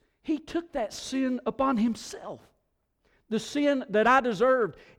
he took that sin upon himself the sin that i deserved